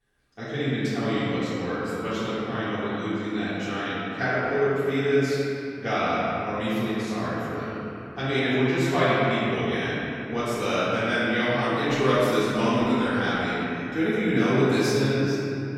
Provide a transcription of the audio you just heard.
I couldn't even tell you what's worse. The bunch of them crying over losing that giant caterpillar fetus? God, or me feeling sorry for them? I mean, if we're just fighting people again, what's the. And then Johan interrupts this moment that they're having. Do any of you know what this is?